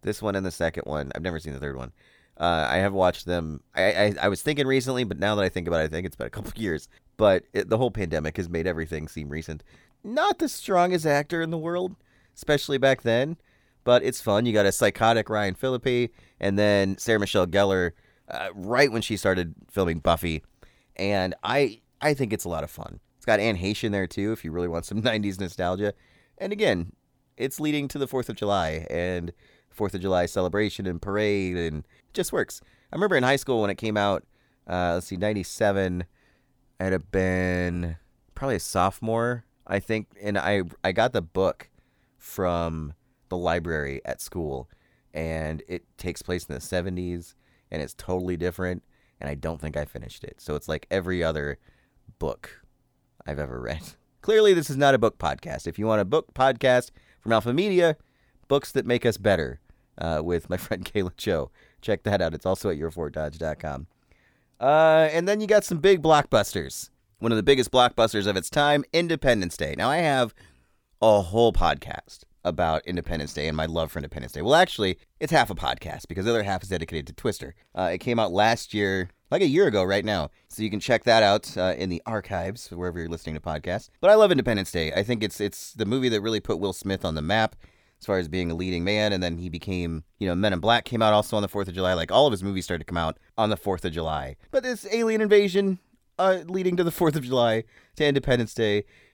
this one and the second one. I've never seen the third one. Uh, I have watched them. I, I I was thinking recently, but now that I think about it, I think it's been a couple of years. But it, the whole pandemic has made everything seem recent. Not the strongest actor in the world, especially back then, but it's fun. You got a psychotic Ryan Phillippe and then Sarah Michelle Gellar, uh, right when she started filming Buffy, and I I think it's a lot of fun. It's got Anne Haitian there too, if you really want some 90s nostalgia. And again, it's leading to the 4th of July and 4th of July celebration and parade and it just works. I remember in high school when it came out, uh, let's see, 97, I'd have been probably a sophomore, I think. And I I got the book from the library at school and it takes place in the 70s and it's totally different. And I don't think I finished it. So it's like every other book. I've ever read. Clearly, this is not a book podcast. If you want a book podcast from Alpha Media, Books That Make Us Better, uh, with my friend Kayla Cho, check that out. It's also at yourfortdodge.com. Uh, and then you got some big blockbusters. One of the biggest blockbusters of its time, Independence Day. Now, I have a whole podcast about Independence Day and my love for Independence Day. Well, actually, it's half a podcast because the other half is dedicated to Twister. Uh, it came out last year. Like a year ago, right now, so you can check that out uh, in the archives wherever you're listening to podcasts. But I love Independence Day. I think it's it's the movie that really put Will Smith on the map, as far as being a leading man. And then he became, you know, Men in Black came out also on the Fourth of July. Like all of his movies started to come out on the Fourth of July. But this alien invasion uh, leading to the Fourth of July to Independence Day,